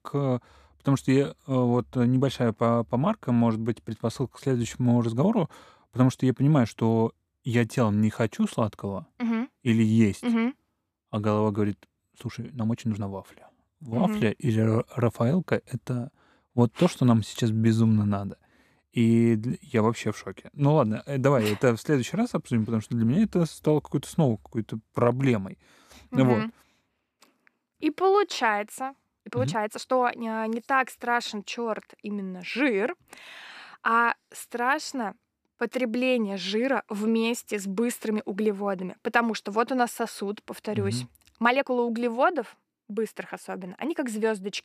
потому что я вот небольшая помарка, может быть, предпосылка к следующему разговору. Потому что я понимаю, что я телом не хочу сладкого uh-huh. или есть, uh-huh. а голова говорит: Слушай, нам очень нужна вафля. Вафля или uh-huh. Рафаэлка это вот то, что нам сейчас безумно надо. И я вообще в шоке. Ну ладно, давай это в следующий раз обсудим, потому что для меня это стало какой-то снова, какой-то проблемой. Uh-huh. Вот. И получается, и получается, uh-huh. что не так страшен черт именно жир. А страшно потребление жира вместе с быстрыми углеводами. Потому что вот у нас сосуд, повторюсь, mm-hmm. молекулы углеводов, быстрых особенно, они как